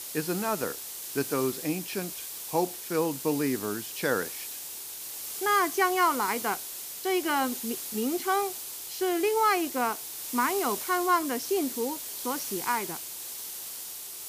is another that those ancient hope filled believers cherished 那将要来的的这个名名称是另外一个蛮有盼望的信徒所喜爱的。